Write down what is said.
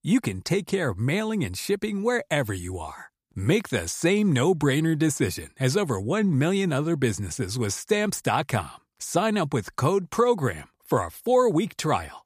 you can take care of mailing and shipping wherever you are. Make the same no brainer decision as over 1 million other businesses with Stamps.com. Sign up with Code Program for a four week trial,